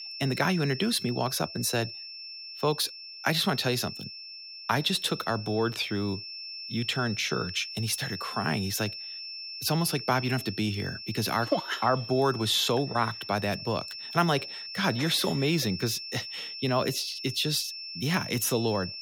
and the guy who introduced me walks up and said folks i just want to tell you something i just took our board through u-turn church and he started crying he's like it's almost like Bob, you don't have to be here because our Whoa. our board was so rocked by that book. And I'm like, God, you're so amazing because, you know, it's it's just yeah, it's the Lord.